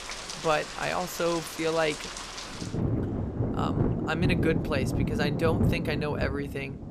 but i also feel like um, i'm in a good place because i don't think i know everything